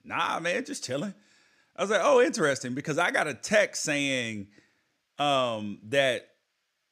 nah man just chilling I was like oh interesting because I got a text saying um that